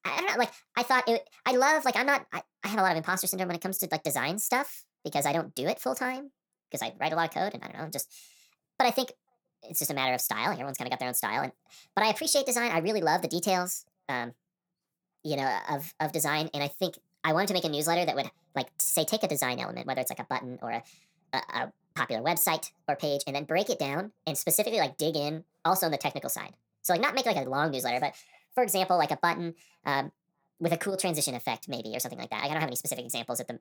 I don't know like I thought it I love like I'm not I I have a lot of imposter syndrome when it comes to like design stuff because I don't do it full time because I write a lot of code and I don't know I'm just but I think it's just a matter of style like, everyone's kind of got their own style and but I appreciate design I really love the details um you know of of design and I think I wanted to make a newsletter that would like say take a design element whether it's like a button or a, a, a popular website or page and then break it down and specifically like dig in also on the technical side so like not make like a long newsletter but for example like a button um, with a cool transition effect maybe or something like that like i don't have any specific examples at the